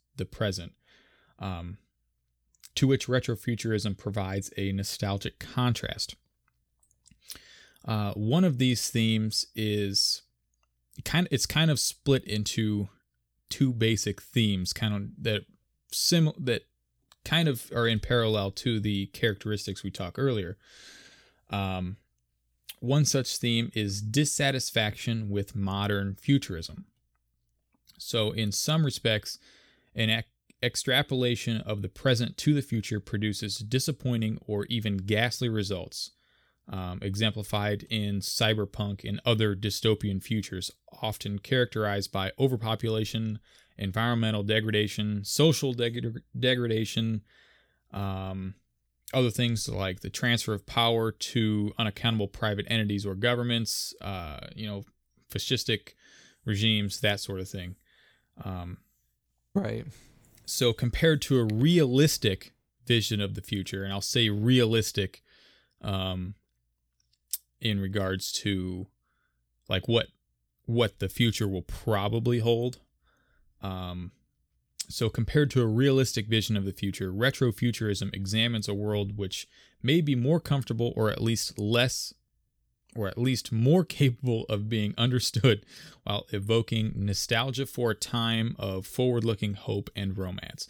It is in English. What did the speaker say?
the present. Um, to which retrofuturism provides a nostalgic contrast. Uh, one of these themes is kind of it's kind of split into two basic themes, kind of that similar that kind of are in parallel to the characteristics we talked earlier. Um, one such theme is dissatisfaction with modern futurism. So in some respects, an act. Extrapolation of the present to the future produces disappointing or even ghastly results, um, exemplified in cyberpunk and other dystopian futures, often characterized by overpopulation, environmental degradation, social deg- degradation, um, other things like the transfer of power to unaccountable private entities or governments, uh, you know, fascistic regimes, that sort of thing. Um, right so compared to a realistic vision of the future and i'll say realistic um, in regards to like what what the future will probably hold um, so compared to a realistic vision of the future retrofuturism examines a world which may be more comfortable or at least less or at least more capable of being understood while evoking nostalgia for a time of forward-looking hope and romance